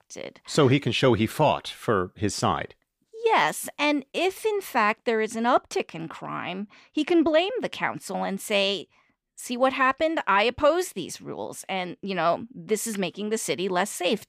So he can show he fought for his side. Yes. And if in fact there is an uptick in crime, he can blame the council and say, see what happened? I oppose these rules. And, you know, this is making the city less safe,